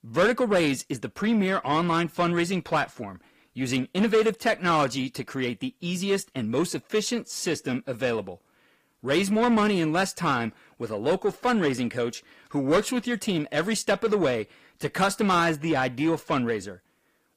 Vertical Raise is the premier online fundraising platform. Using innovative technology to create the easiest and most efficient system available. Raise more money in less time with a local fundraising coach who works with your team every step of the way to customize the ideal fundraiser.